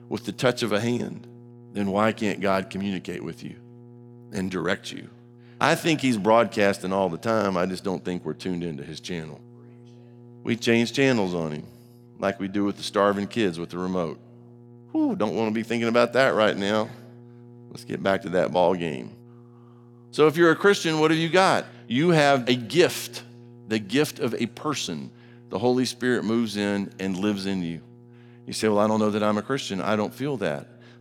with the touch of a hand, then why can't God communicate with you and direct you? I think he's broadcasting all the time. I just don't think we're tuned into his channel. We change channels on him like we do with the starving kids with the remote. Whew, don't want to be thinking about that right now. Let's get back to that ball game. So, if you're a Christian, what have you got? You have a gift, the gift of a person. The Holy Spirit moves in and lives in you. You say, Well, I don't know that I'm a Christian. I don't feel that.